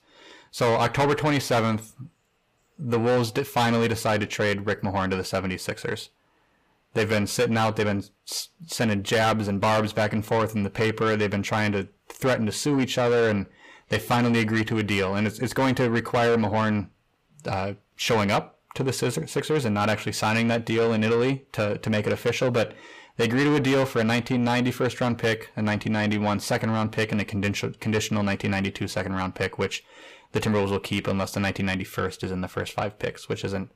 So, October 27th, the Wolves finally decide to trade Rick Mahorn to the 76ers. They've been sitting out. They've been sending jabs and barbs back and forth in the paper. They've been trying to threaten to sue each other, and they finally agree to a deal. And it's it's going to require Mahorn uh, showing up to the Sixers and not actually signing that deal in Italy to to make it official. But they agree to a deal for a 1990 first-round pick, a 1991 second-round pick, and a conditional conditional 1992 second-round pick, which the Timberwolves will keep unless the 1991st is in the first five picks, which isn't